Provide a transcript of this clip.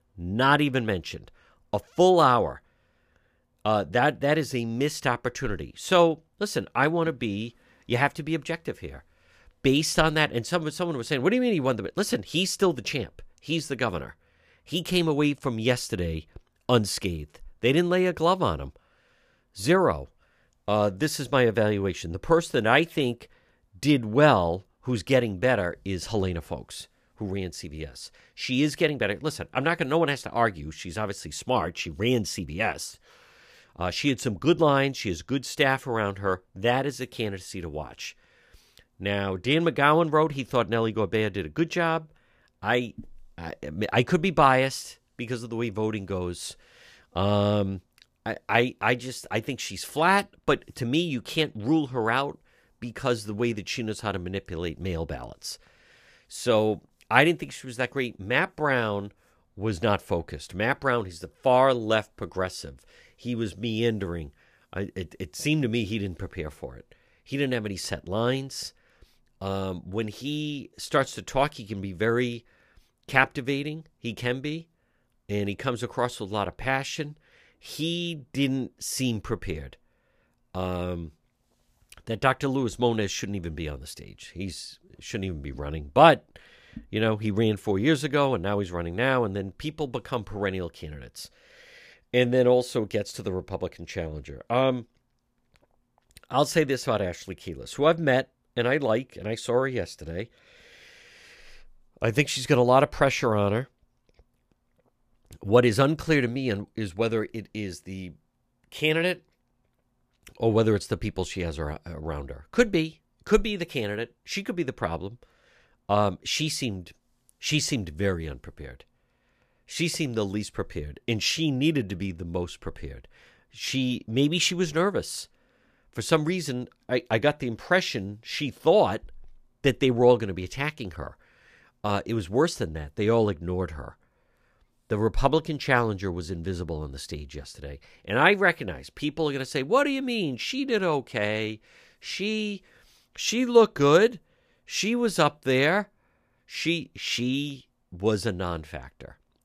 not even mentioned. A full hour. Uh, that that is a missed opportunity. So, listen. I want to be. You have to be objective here. Based on that, and some someone was saying, "What do you mean he won the?" Listen, he's still the champ. He's the governor. He came away from yesterday unscathed. They didn't lay a glove on him. Zero. uh This is my evaluation. The person that I think did well, who's getting better, is Helena folks who ran CBS. She is getting better. Listen, I'm not gonna. No one has to argue. She's obviously smart. She ran CBS. Uh, she had some good lines. She has good staff around her. That is a candidacy to watch. Now, Dan McGowan wrote. He thought Nellie Gorbea did a good job. I, I, I could be biased because of the way voting goes. Um, I, I, I just I think she's flat. But to me, you can't rule her out because the way that she knows how to manipulate mail ballots. So I didn't think she was that great. Matt Brown was not focused. Matt Brown. He's the far left progressive. He was meandering. I, it, it seemed to me he didn't prepare for it. He didn't have any set lines. Um, when he starts to talk, he can be very captivating. He can be, and he comes across with a lot of passion. He didn't seem prepared. Um, that Dr. Luis Mones shouldn't even be on the stage. He's shouldn't even be running. But you know, he ran four years ago, and now he's running now. And then people become perennial candidates and then also gets to the republican challenger um, i'll say this about ashley keyless who i've met and i like and i saw her yesterday i think she's got a lot of pressure on her what is unclear to me is whether it is the candidate or whether it's the people she has around her could be could be the candidate she could be the problem um, she seemed she seemed very unprepared she seemed the least prepared, and she needed to be the most prepared. she maybe she was nervous. for some reason, i, I got the impression she thought that they were all going to be attacking her. Uh, it was worse than that. they all ignored her. the republican challenger was invisible on the stage yesterday, and i recognize people are going to say, what do you mean? she did okay. she, she looked good. she was up there. she, she was a non factor.